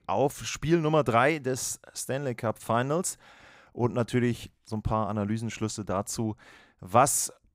auf Spiel Nummer 3 des Stanley Cup Finals und natürlich so ein paar Analysenschlüsse dazu, was...